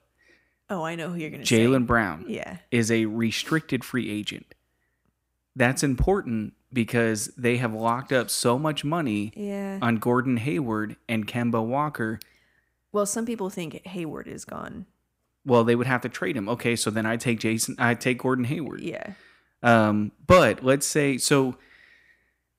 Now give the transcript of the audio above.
Oh, I know who you're going to say. Jalen Brown Yeah. is a restricted free agent. That's important because they have locked up so much money yeah. on Gordon Hayward and Kemba Walker. Well, some people think Hayward is gone. Well, they would have to trade him. Okay, so then I take Jason. I take Gordon Hayward. Yeah. Um, but let's say so.